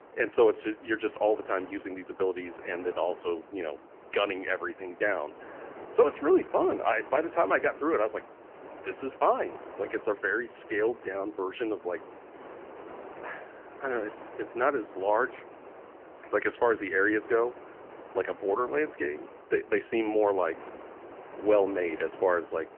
and so it's just, you're just all the time using these abilities and then also you know gunning everything down. So it's really fun. I by the time I got through it, I was like, this is fine. Like it's a very scaled down version of like, I don't know. It's it's not as large like as far as the areas go like a borderlands game they, they seem more like well made as far as like